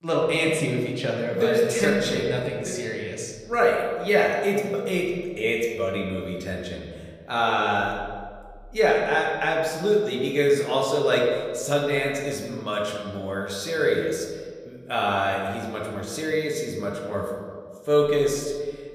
a little antsy with each other, but There's it's tension. certainly nothing serious. Right. Yeah. It's it's, it's buddy movie tension. Uh... Yeah, absolutely because also like Sundance is much more serious uh he's much more serious he's much more f- focused uh